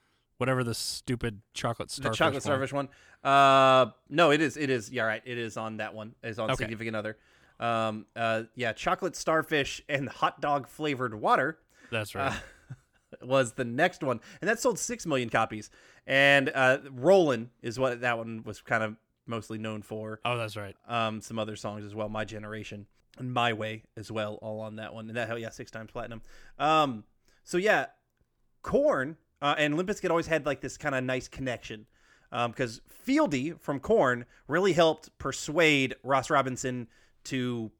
whatever the stupid chocolate starfish. The chocolate starfish one. one. Uh, no, it is. It is. Yeah, right. It is on that one. It's on okay. Significant Other. Um. Uh. Yeah, chocolate starfish and hot dog flavored water. That's right. Uh, was the next one, and that sold six million copies. And uh, Roland is what that one was kind of mostly known for. Oh, that's right. Um some other songs as well, My Generation and My Way as well, all on that one. And that hell yeah, 6 times platinum. Um so yeah, Corn uh, and Olympus get always had like this kind of nice connection. Um cuz Fieldy from Corn really helped persuade Ross Robinson to